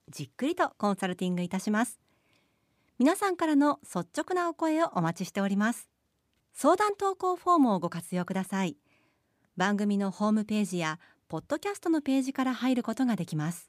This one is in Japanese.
じっくりとコンサルティングいたします。皆さんからの率直なお声をお待ちしております。相談投稿フォームをご活用ください。番組のホームページやポッドキャストのページから入ることができます